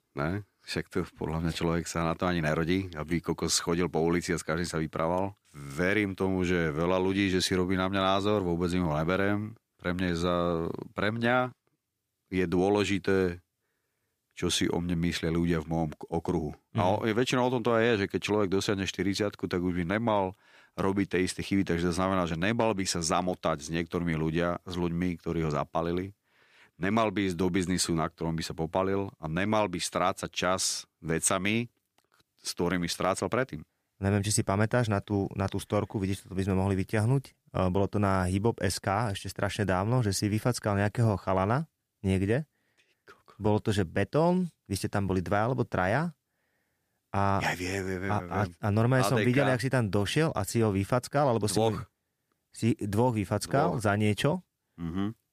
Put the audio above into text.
Ne? Však to podľa mňa človek sa na to ani nerodí, aby koko schodil po ulici a s každým sa vyprával. Verím tomu, že veľa ľudí, že si robí na mňa názor, vôbec im ho neberem. Pre mňa, je, za... Pre mňa je dôležité, čo si o mne myslia ľudia v môjom okruhu. Mhm. A väčšinou o tom to aj je, že keď človek dosiahne 40, tak už by nemal robiť tie isté chyby, takže to znamená, že nebal by sa zamotať s niektorými ľudia, s ľuďmi, ktorí ho zapalili, Nemal by ísť do biznisu, na ktorom by sa popalil a nemal by strácať čas vecami, s ktorými strácal predtým. Neviem, či si pamätáš na tú, na tú storku, vidíš, toto by sme mohli vyťahnuť. Bolo to na SK ešte strašne dávno, že si vyfackal nejakého chalana, niekde. Bolo to, že betón, vy ste tam boli dva alebo traja a... Ja viem, ja viem, ja viem. A, a normálne som ADK. videl, ak si tam došiel a si ho vyfackal, alebo dvoch. Si, si... Dvoch. Vyfackal dvoch vyfackal za niečo mm-hmm.